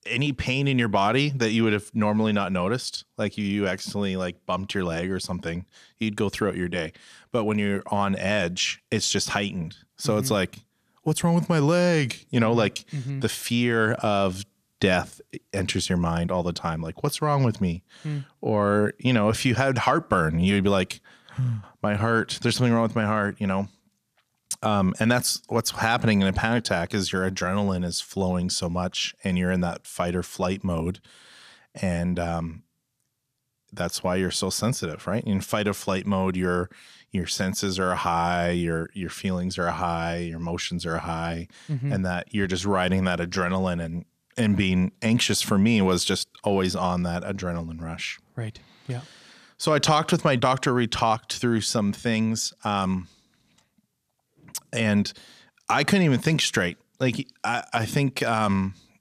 any pain in your body that you would have normally not noticed like you you accidentally like bumped your leg or something you'd go throughout your day but when you're on edge it's just heightened so mm-hmm. it's like what's wrong with my leg you know like mm-hmm. the fear of death enters your mind all the time like what's wrong with me mm. or you know if you had heartburn you'd be like my heart there's something wrong with my heart you know um, and that's what's happening in a panic attack is your adrenaline is flowing so much and you're in that fight or flight mode and um, that's why you're so sensitive right in fight or flight mode your your senses are high your your feelings are high your emotions are high mm-hmm. and that you're just riding that adrenaline and and being anxious for me was just always on that adrenaline rush. Right. Yeah. So I talked with my doctor, we talked through some things. Um, and I couldn't even think straight. Like, I, I think um,